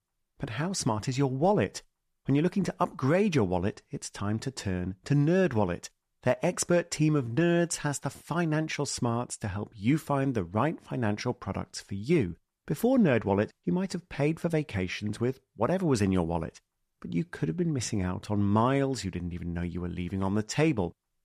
but how smart is your wallet when you're looking to upgrade your wallet it's time to turn to nerdwallet their expert team of nerds has the financial smarts to help you find the right financial products for you before nerdwallet you might have paid for vacations with whatever was in your wallet but you could have been missing out on miles you didn't even know you were leaving on the table.